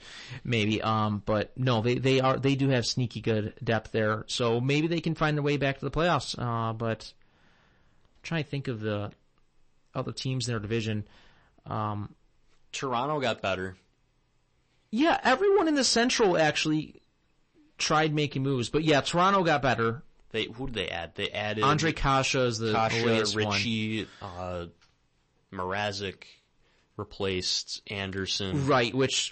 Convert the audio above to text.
maybe. Um, but no, they they are they do have sneaky good depth there. So maybe they can find their way back to the playoffs. Uh, but I'm trying to think of the other teams in their division. Um, Toronto got better. Yeah, everyone in the Central actually tried making moves, but yeah, Toronto got better. They who did they add? They added Andre Kasha is the Kasha, Ritchie, one. uh Marazic replaced Anderson, right? Which